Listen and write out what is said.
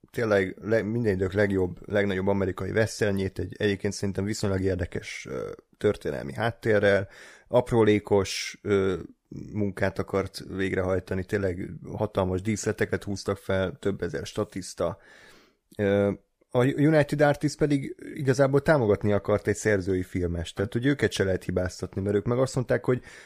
tényleg le, minden idők legjobb, legnagyobb amerikai veszelnyét egy egyébként szerintem viszonylag érdekes uh, történelmi háttérrel. Aprólékos uh, munkát akart végrehajtani, tényleg hatalmas díszleteket húztak fel, több ezer statiszta. Uh, a United Artists pedig igazából támogatni akart egy szerzői filmest, tehát hogy őket se lehet hibáztatni, mert ők meg azt mondták, hogy